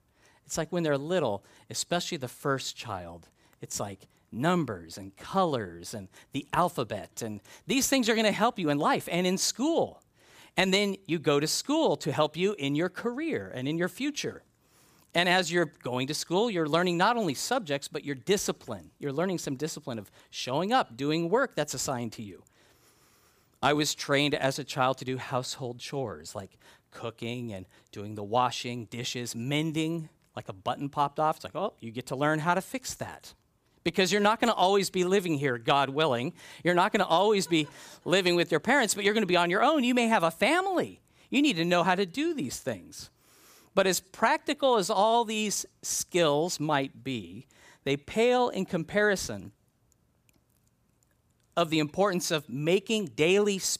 It's like when they're little, especially the first child, it's like numbers and colors and the alphabet. And these things are going to help you in life and in school. And then you go to school to help you in your career and in your future. And as you're going to school, you're learning not only subjects, but your discipline. You're learning some discipline of showing up, doing work that's assigned to you. I was trained as a child to do household chores, like cooking and doing the washing, dishes, mending, like a button popped off. It's like, oh, you get to learn how to fix that. Because you're not going to always be living here, God willing. You're not going to always be living with your parents, but you're going to be on your own. You may have a family. You need to know how to do these things. But as practical as all these skills might be they pale in comparison of the importance of making daily